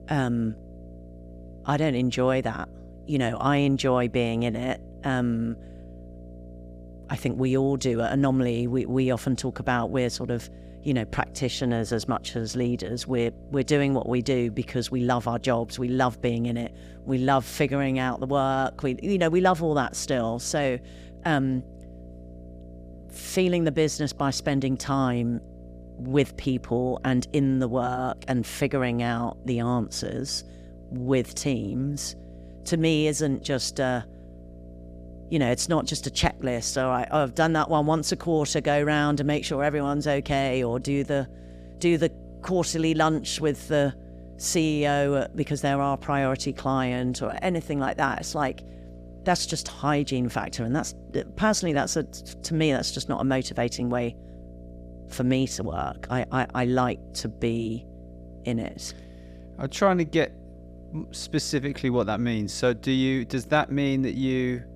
Um, I don't enjoy that. You know, I enjoy being in it. Um, I think we all do At anomaly. We we often talk about we're sort of, you know, practitioners as much as leaders. We're we're doing what we do because we love our jobs, we love being in it, we love figuring out the work, we you know, we love all that still. So um feeling the business by spending time with people and in the work and figuring out the answers. With teams, to me, isn't just a, you know it's not just a checklist. Or, I, or I've done that one once a quarter, go around and make sure everyone's okay, or do the do the quarterly lunch with the CEO because they're our priority client, or anything like that. It's like that's just hygiene factor, and that's personally that's a to me that's just not a motivating way for me to work. I, I, I like to be in it. I'm trying to get specifically what that means so do you does that mean that you